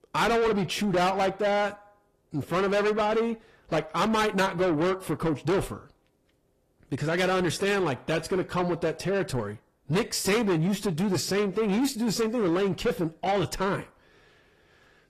I don't want to be chewed out like that in front of everybody like i might not go work for coach dilfer because i got to understand like that's gonna come with that territory nick saban used to do the same thing he used to do the same thing to lane kiffin all the time